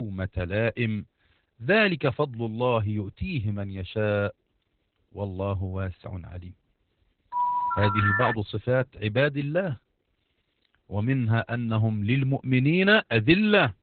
لائم ذلك فضل الله يؤتيه من يشاء والله واسع عليم هذه بعض صفات عباد الله ومنها انهم للمؤمنين اذله